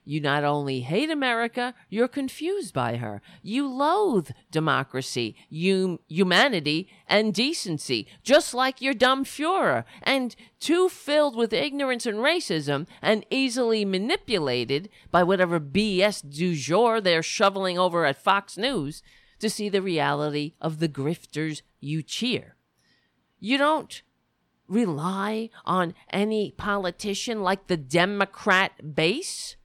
You not only hate America, you're confused by her. You loathe democracy, hum- humanity, and decency, just like your dumb Fuhrer, and too filled with ignorance and racism and easily manipulated by whatever BS du jour they're shoveling over at Fox News to see the reality of the grifters you cheer. You don't. Rely on any politician like the Democrat base?